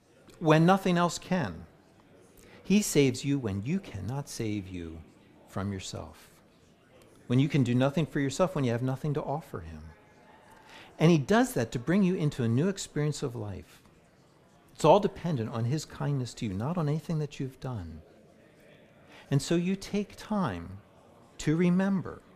when nothing else can. He saves you when you cannot save you from yourself. When you can do nothing for yourself, when you have nothing to offer him. And he does that to bring you into a new experience of life. It's all dependent on his kindness to you, not on anything that you've done. And so you take time to remember.